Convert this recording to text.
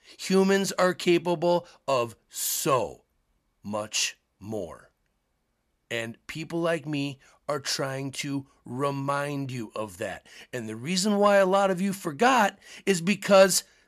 humans are capable of so much more and people like me are trying to remind you of that and the reason why a lot of you forgot is because